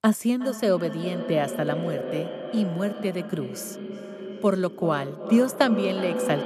haciéndose obediente hasta la muerte, y muerte de cruz. Por lo cual Dios también le